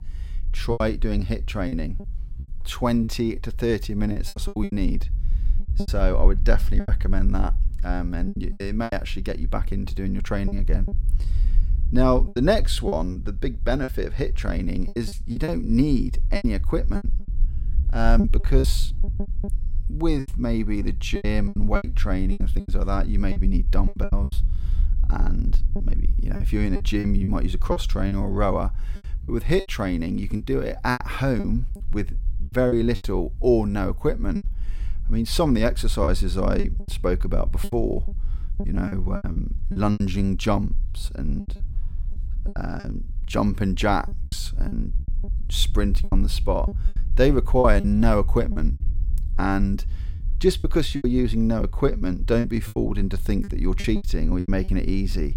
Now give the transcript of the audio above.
try doing hit training 20 to 30 minutes that's all you need so i would definitely recommend that um, and it may actually get you back into doing your training again now the next one the big benefit of hit training is you don't need any equipment um, because with maybe the gym and weight training and things like that you maybe need dumbbells and maybe you know if you're in a gym you might use a cross trainer or a rower but with hit training you can do it at home with very little or no equipment i mean some of the exercises i spoke about before you know um, lunging jumps and um, jumping jacks and sprinting on the spot they require no equipment and just because you're using no equipment don't be fooled into think that you're cheating or you're making it easy